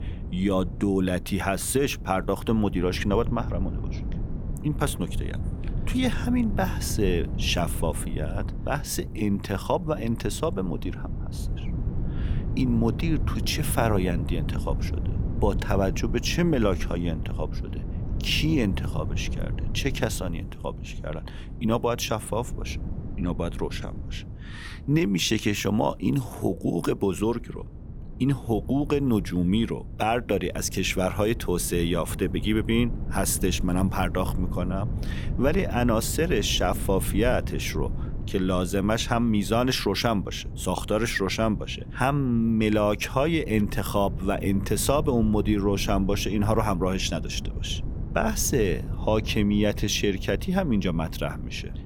یا دولتی هستش پرداخت مدیراش که نباید محرمانه باشه این پس نکته اول توی همین بحث شفافیت بحث انتخاب و انتصاب مدیر هم هستش این مدیر تو چه فرایندی انتخاب شده؟ با توجه به چه ملاک هایی انتخاب شده کی انتخابش کرده چه کسانی انتخابش کردن اینا باید شفاف باشه اینا باید روشن باشه نمیشه که شما این حقوق بزرگ رو این حقوق نجومی رو برداری از کشورهای توسعه یافته بگی ببین هستش منم پرداخت میکنم ولی عناصر شفافیتش رو که لازمش هم میزانش روشن باشه ساختارش روشن باشه هم ملاکهای انتخاب و انتصاب اون مدیر روشن باشه اینها رو همراهش نداشته باشه بحث حاکمیت شرکتی هم اینجا مطرح میشه